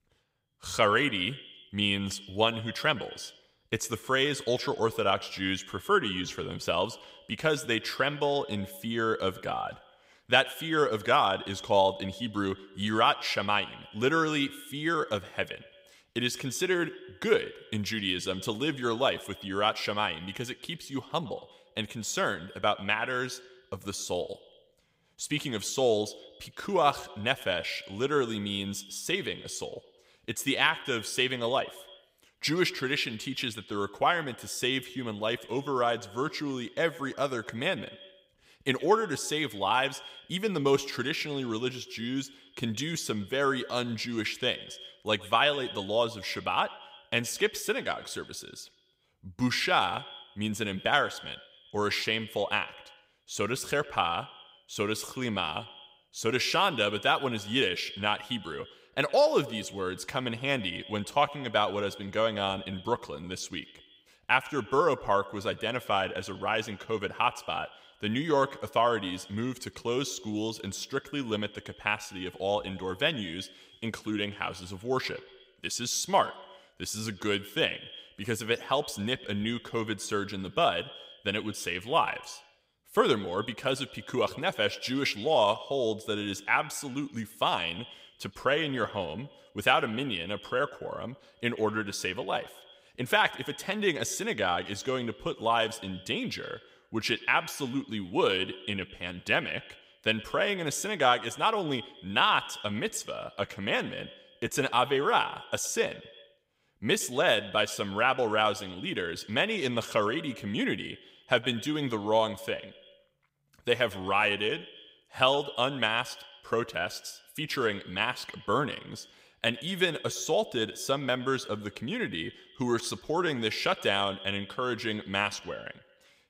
Haredi means one who trembles. It's the phrase ultra orthodox Jews prefer to use for themselves because they tremble in fear of God. That fear of God is called in Hebrew yirat shamayim, literally fear of heaven. It is considered good in Judaism to live your life with yirat Shemaim because it keeps you humble and concerned about matters of the soul. Speaking of souls, pikuach nefesh literally means saving a soul. It's the act of saving a life Jewish tradition teaches that the requirement to save human life overrides virtually every other commandment. In order to save lives, even the most traditionally religious Jews can do some very un Jewish things, like violate the laws of Shabbat and skip synagogue services. Bushah means an embarrassment or a shameful act. So does Cherpa, so does Chlima. So does Shonda, but that one is Yiddish, not Hebrew. And all of these words come in handy when talking about what has been going on in Brooklyn this week. After Borough Park was identified as a rising COVID hotspot, the New York authorities moved to close schools and strictly limit the capacity of all indoor venues, including houses of worship. This is smart. This is a good thing, because if it helps nip a new COVID surge in the bud, then it would save lives. Furthermore, because of Pikuach Nefesh, Jewish law holds that it is absolutely fine to pray in your home without a minion, a prayer quorum, in order to save a life. In fact, if attending a synagogue is going to put lives in danger, which it absolutely would in a pandemic, then praying in a synagogue is not only not a mitzvah, a commandment, it's an avera, a sin. Misled by some rabble rousing leaders, many in the Haredi community have been doing the wrong thing. They have rioted, held unmasked protests featuring mask burnings, and even assaulted some members of the community who were supporting this shutdown and encouraging mask wearing.